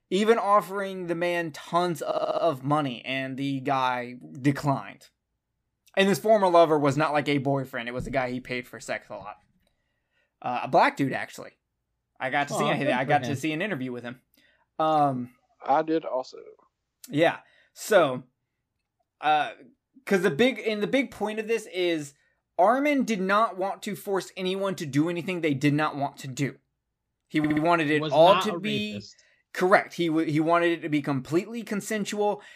even offering the man tons of money. And the guy declined. And this former lover was not like a boyfriend; it was a guy he paid for sex a lot. Uh, a black dude, actually. I got Come to see. On, I, I, I got man. to see an interview with him. Um, I did also. Yeah. So uh because the big and the big point of this is armin did not want to force anyone to do anything they did not want to do he wanted he it was all not to a be correct He w- he wanted it to be completely consensual